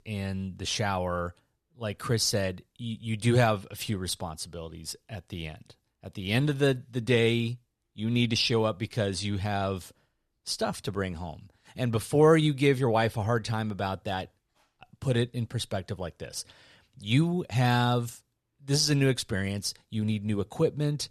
in the shower, like Chris said, you, you do have a few responsibilities at the end at the end of the, the day you need to show up because you have stuff to bring home and before you give your wife a hard time about that put it in perspective like this you have this is a new experience you need new equipment